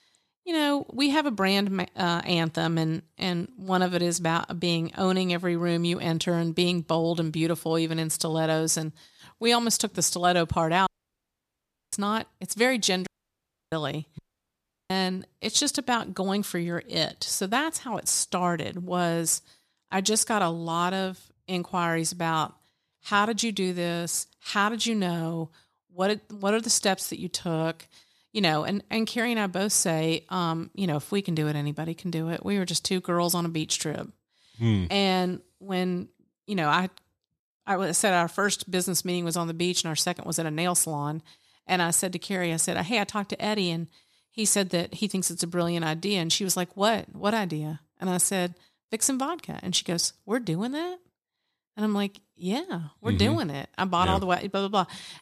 you know we have a brand uh, anthem and, and one of it is about being owning every room you enter and being bold and beautiful even in stilettos and we almost took the stiletto part out it's not it's very gender really mm-hmm. and it's just about going for your it so that's how it started was i just got a lot of inquiries about how did you do this how did you know what did, what are the steps that you took you know, and, and Carrie and I both say, um, you know, if we can do it, anybody can do it. We were just two girls on a beach trip, mm. and when you know, I, I said our first business meeting was on the beach, and our second was at a nail salon. And I said to Carrie, I said, hey, I talked to Eddie, and he said that he thinks it's a brilliant idea. And she was like, what, what idea? And I said, Vixen Vodka, and she goes, we're doing that. And I'm like, yeah, we're mm-hmm. doing it. I bought yeah. all the way, blah, blah, blah.